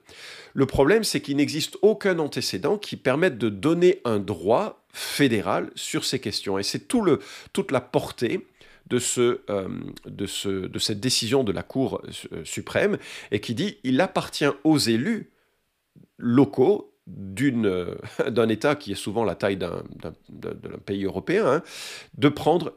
Le problème c'est qu'il n'existe aucun antécédent qui permette de donner un droit fédéral sur ces questions et c'est tout le toute la portée de ce de ce, de cette décision de la Cour suprême et qui dit il appartient aux élus locaux d'une, euh, d'un État qui est souvent la taille d'un, d'un, d'un, d'un pays européen, hein, de prendre